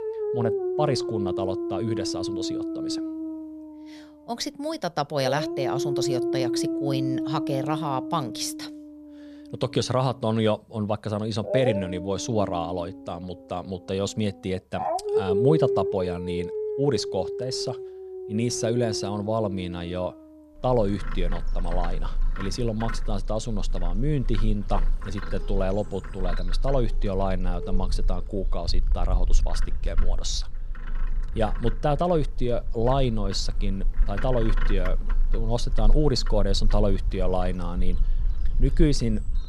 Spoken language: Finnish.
monet pariskunnat aloittaa yhdessä asuntosijoittamisen. Onko sitten muita tapoja lähteä asuntosijoittajaksi kuin hakea rahaa pankista? No Toki, jos rahat on jo, on vaikka sanoin ison perinnön, niin voi suoraan aloittaa. Mutta, mutta jos miettii, että muita tapoja, niin uudiskohteissa, niin niissä yleensä on valmiina jo taloyhtiön ottama laina. Eli silloin maksetaan sitä asunnosta vaan myyntihinta ja sitten tulee loput, tulee tämmöistä taloyhtiölainaa, jota maksetaan kuukausittain rahoitusvastikkeen muodossa. Ja, mutta tämä taloyhtiö lainoissakin, tai taloyhtiö, kun ostetaan uudiskohde, jos on taloyhtiölainaa, niin nykyisin